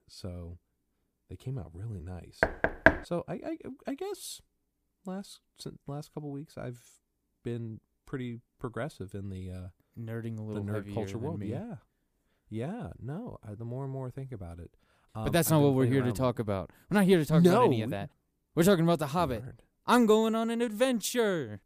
so they came out really nice so i i, I guess last last couple of weeks i've been pretty progressive in the uh Nerding a little the bit nerd culture, world, than me. yeah, yeah. No, I, the more and more I think about it, but um, that's not what we're here around. to talk about. We're not here to talk no, about any of that. We're talking about the Hobbit. Nerd. I'm going on an adventure.